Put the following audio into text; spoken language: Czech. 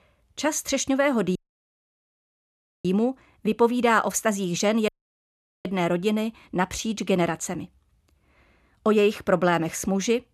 čas Třešňového dýmu vypovídá o vztazích žen jedné rodiny napříč generacemi o jejich problémech s muži,